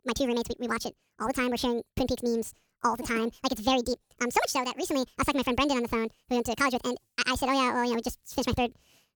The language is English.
my two roommates we, we watch it all the time we're sharing twin peaks memes all the time like it's very deep um so much so that recently i was talking to my friend brendan on the phone who we went to college with and i, I said oh yeah well you know we just finished my third